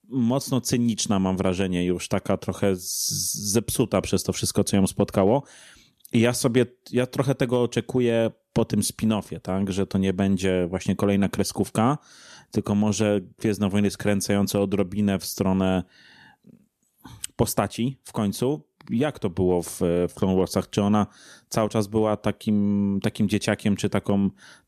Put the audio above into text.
Mocno cyniczna mam wrażenie, już taka trochę z, zepsuta przez to wszystko, co ją spotkało. I ja sobie ja trochę tego oczekuję. Po tym spin tak, że to nie będzie właśnie kolejna kreskówka, tylko może gwiezdno-wojny skręcające odrobinę w stronę postaci w końcu. Jak to było w, w Clone Warsach? Czy ona cały czas była takim takim dzieciakiem, czy taką